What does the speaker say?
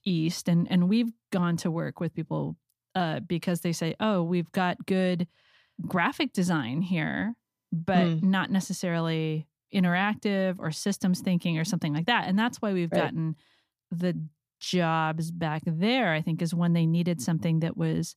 east, and and we've gone to work with people. Uh, because they say, oh, we've got good graphic design here, but mm. not necessarily interactive or systems thinking or something like that. And that's why we've right. gotten the jobs back there, I think, is when they needed something that was